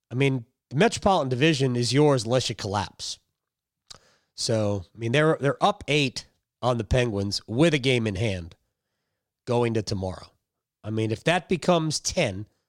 I mean, the Metropolitan Division is yours unless you collapse. So I mean, they're they're up eight on the Penguins with a game in hand, going to tomorrow. I mean, if that becomes ten,